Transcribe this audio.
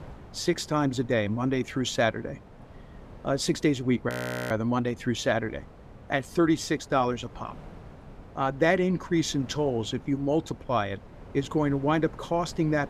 six times a day, Monday through Saturday, uh, six days a week, rather, Monday through Saturday, at $36 a pop. Uh, that increase in tolls, if you multiply it, is going to wind up costing that